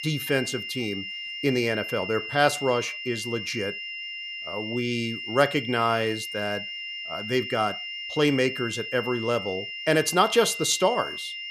defensive team in the NFL. Their pass rush is legit. Uh, we recognize that uh, they've got playmakers at every level. And it's not just the stars.